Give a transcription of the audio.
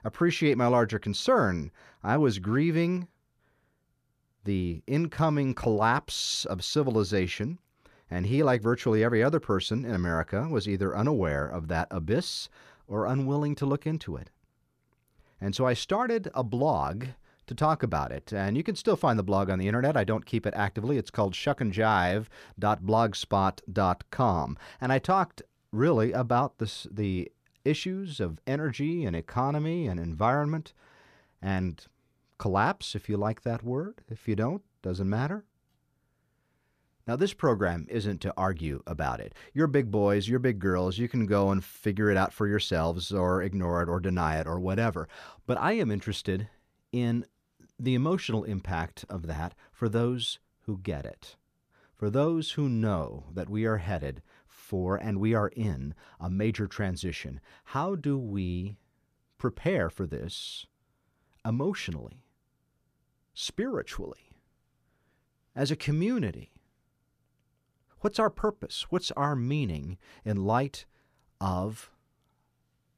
appreciate my larger concern. I was grieving the incoming collapse of civilization, and he, like virtually every other person in America, was either unaware of that abyss or unwilling to look into it. And so I started a blog to talk about it. And you can still find the blog on the internet. I don't keep it actively. It's called shuckandjive.blogspot.com. And I talked really about this, the issues of energy and economy and environment and collapse, if you like that word. If you don't, doesn't matter. Now, this program isn't to argue about it. You're big boys, you're big girls. You can go and figure it out for yourselves or ignore it or deny it or whatever. But I am interested in the emotional impact of that for those who get it for those who know that we are headed for and we are in a major transition how do we prepare for this emotionally spiritually as a community what's our purpose what's our meaning in light of